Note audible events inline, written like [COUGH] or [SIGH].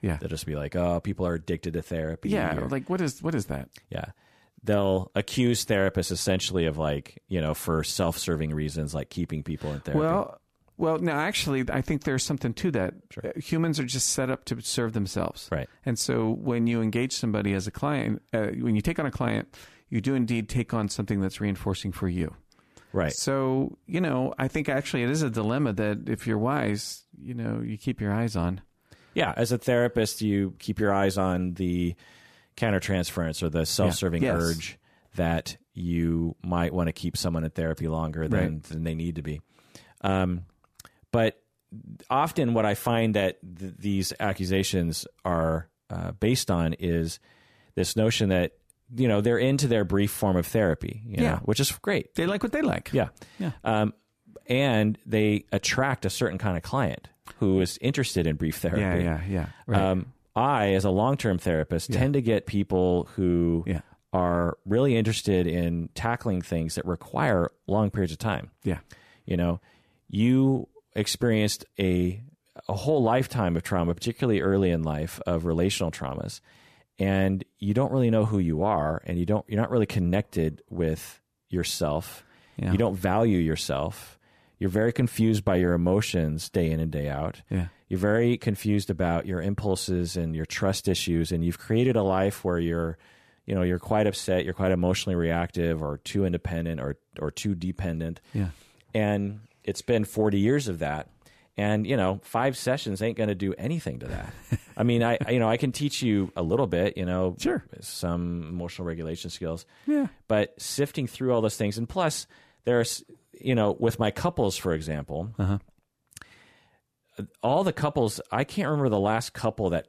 yeah. They'll just be like, oh, people are addicted to therapy. Yeah. Here. Like what is what is that? Yeah. They'll accuse therapists essentially of like you know for self serving reasons like keeping people in therapy. Well. Well now actually I think there's something to that. Sure. Humans are just set up to serve themselves. Right. And so when you engage somebody as a client uh, when you take on a client, you do indeed take on something that's reinforcing for you. Right. So, you know, I think actually it is a dilemma that if you're wise, you know, you keep your eyes on. Yeah. As a therapist you keep your eyes on the counter transference or the self-serving yeah. yes. urge that you might want to keep someone in therapy longer than, right. than they need to be. Um but often, what I find that th- these accusations are uh, based on is this notion that you know they're into their brief form of therapy, you yeah, know, which is great. They like what they like, yeah, yeah, um, and they attract a certain kind of client who is interested in brief therapy. Yeah, yeah, yeah. Right. Um, I, as a long-term therapist, yeah. tend to get people who yeah. are really interested in tackling things that require long periods of time. Yeah, you know, you experienced a, a whole lifetime of trauma particularly early in life of relational traumas and you don't really know who you are and you don't you're not really connected with yourself yeah. you don't value yourself you're very confused by your emotions day in and day out yeah. you're very confused about your impulses and your trust issues and you've created a life where you're you know you're quite upset you're quite emotionally reactive or too independent or or too dependent yeah and it's been forty years of that, and you know, five sessions ain't going to do anything to that. [LAUGHS] I mean, I you know, I can teach you a little bit, you know, sure, some emotional regulation skills. Yeah, but sifting through all those things, and plus, there's you know, with my couples, for example, uh-huh. all the couples. I can't remember the last couple that